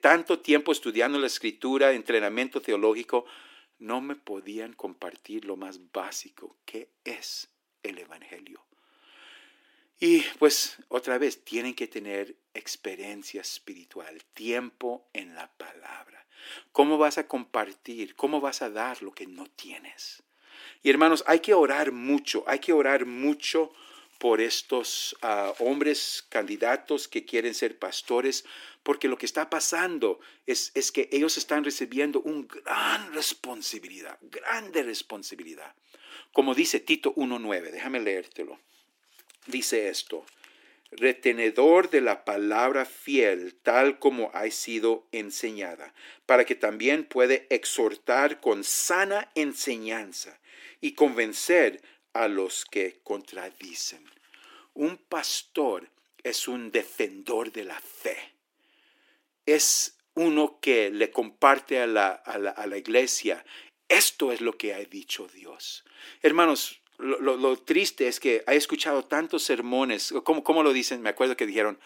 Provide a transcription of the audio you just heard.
tanto tiempo estudiando la escritura, entrenamiento teológico, no me podían compartir lo más básico. ¿Qué es el Evangelio? Y pues otra vez, tienen que tener experiencia espiritual, tiempo en la palabra. ¿Cómo vas a compartir? ¿Cómo vas a dar lo que no tienes? Y hermanos, hay que orar mucho, hay que orar mucho por estos uh, hombres candidatos que quieren ser pastores, porque lo que está pasando es, es que ellos están recibiendo una gran responsabilidad, grande responsabilidad. Como dice Tito 1.9, déjame leértelo. Dice esto. Retenedor de la palabra fiel. Tal como ha sido enseñada. Para que también puede exhortar con sana enseñanza. Y convencer a los que contradicen. Un pastor es un defensor de la fe. Es uno que le comparte a la, a, la, a la iglesia. Esto es lo que ha dicho Dios. Hermanos. Lo, lo, lo triste es que he escuchado tantos sermones como lo dicen me acuerdo que dijeron